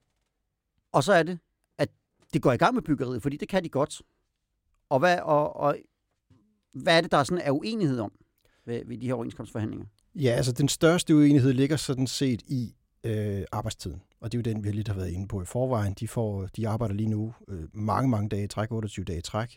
Og så er det det går i gang med byggeriet, fordi det kan de godt. Og hvad, og, og, hvad er det, der er, sådan, er uenighed om ved, ved de her overenskomstforhandlinger? Ja, altså den største uenighed ligger sådan set i øh, arbejdstiden. Og det er jo den, vi har lidt været inde på i forvejen. De, får, de arbejder lige nu øh, mange, mange dage i træk, 28 dage træk,